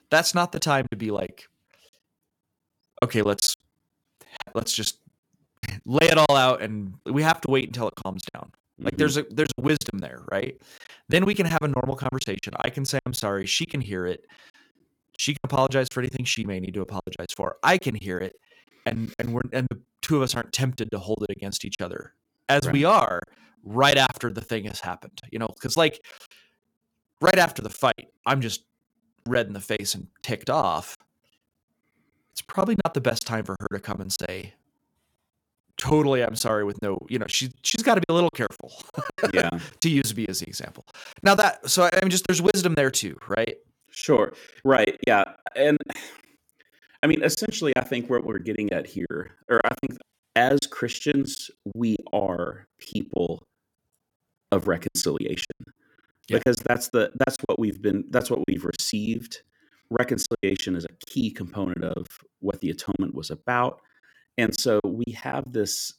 That's not the time to be like Okay, let's let's just lay it all out and we have to wait until it calms down. Like mm-hmm. there's a there's a wisdom there, right? Then we can have a normal conversation. I can say I'm sorry, she can hear it. She can apologize for anything she may need to apologize for. I can hear it and and we're and the two of us aren't tempted to hold it against each other as right. we are right after the thing has happened. You know, cuz like right after the fight, I'm just red in the face and ticked off. It's probably not the best time for her to come and say totally i'm sorry with no you know she, she's got to be a little careful yeah to use b as the example now that so I, I mean just there's wisdom there too right sure right yeah and i mean essentially i think what we're getting at here or i think as christians we are people of reconciliation yeah. because that's the that's what we've been that's what we've received reconciliation is a key component of what the atonement was about. And so we have this